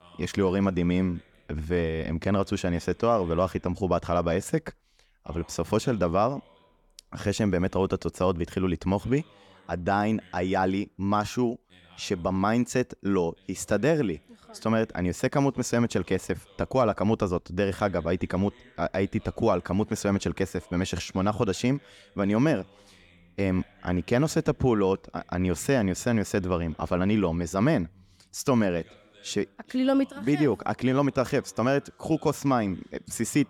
לי הורים מדהימים, והם כן רצו שאני אעשה תואר, ולא הכי תמכו בהתחלה בעסק, אבל בסופו של דבר, אחרי שהם באמת ראו את התוצאות והתחילו לתמוך בי, עדיין היה לי משהו שבמיינדסט לא הסתדר לי. זאת אומרת, אני עושה כמות מסוימת של כסף, תקוע על הכמות הזאת, דרך אגב, הייתי, כמות, הייתי תקוע על כמות מסוימת של כסף במשך שמונה חודשים, ואני אומר, הם, אני כן עושה את הפעולות, אני עושה, אני עושה, אני עושה דברים, אבל אני לא מזמן. זאת אומרת ש... הכלי לא מתרחב. בדיוק, הכלי לא מתרחב. זאת אומרת, קחו כוס מים, בסיסית